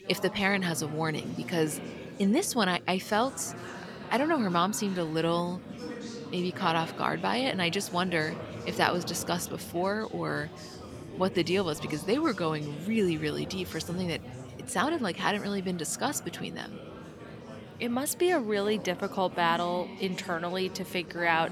if the parent has a warning because in this one i, I felt i don't know her mom seemed a little maybe caught off guard by it and i just wonder if that was discussed before or what the deal was because they were going really really deep for something that it sounded like hadn't really been discussed between them it must be a really difficult battle internally to figure out